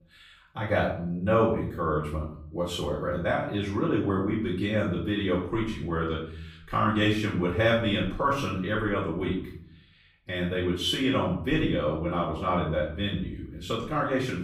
I got no encouragement whatsoever. And that is really where we began the video preaching, where the congregation would have me in person every other week. And they would see it on video when I was not in that venue. And so the congregation